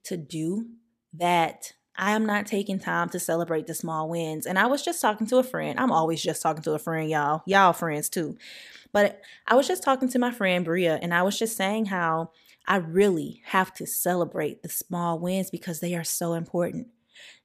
to do, that I am not taking time to celebrate the small wins. And I was just talking to a friend. I'm always just talking to a friend, y'all, y'all friends too. But I was just talking to my friend, Bria, and I was just saying how I really have to celebrate the small wins because they are so important.